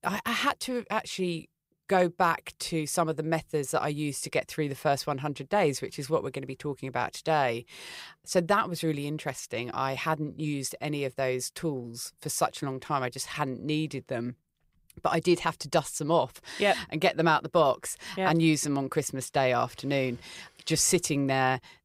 I, I had to actually go back to some of the methods that I used to get through the first 100 days which is what we're going to be talking about today. So that was really interesting. I hadn't used any of those tools for such a long time I just hadn't needed them. But I did have to dust them off yep. and get them out the box yep. and use them on Christmas Day afternoon. Just sitting there